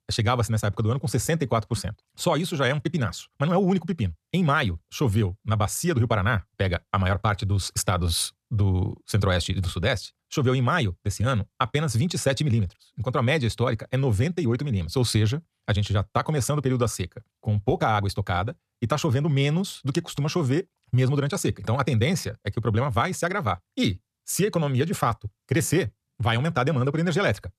chegava-se nessa época do ano com 64%. Só isso já é um pepinaço, mas não é o único pepino. Em maio, choveu na bacia do Rio Paraná, pega a maior parte dos estados do Centro-Oeste e do Sudeste. Choveu em maio desse ano. Apenas 27 milímetros, enquanto a média histórica é 98 milímetros. Ou seja, a gente já está começando o período da seca com pouca água estocada e está chovendo menos do que costuma chover mesmo durante a seca. Então a tendência é que o problema vai se agravar. E se a economia de fato crescer, Vai aumentar a demanda por energia elétrica.